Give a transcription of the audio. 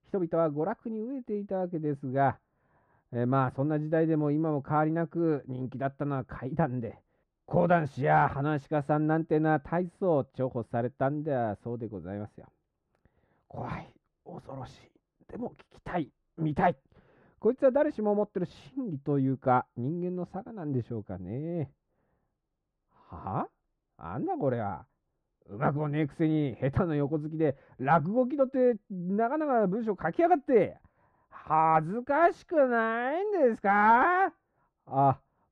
人々は娯楽に飢えていたわけですが、えー、まあそんな時代でも今も変わりなく人気だったのは怪談で講談師やし家さんなんてな体大層重宝されたんだそうでございますよ怖い恐ろしいでも聞きたい見たいこいつは誰しも思ってる真理というか人間の差がなんでしょうかねはああんだこりゃ。うまくもねえくせに下手な横付きで落語気取ってなかなか文章書きやがって。恥ずかしくないんですかあ